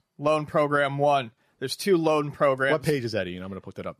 Loan program one. There's two loan programs. What page is that, Ian? I'm going to put that up.